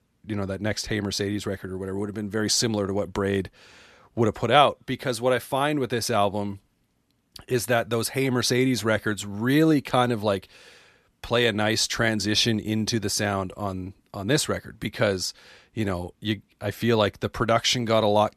you know that next hey mercedes record or whatever would have been very similar to what braid would have put out because what i find with this album is that those hey mercedes records really kind of like play a nice transition into the sound on on this record because you know you i feel like the production got a lot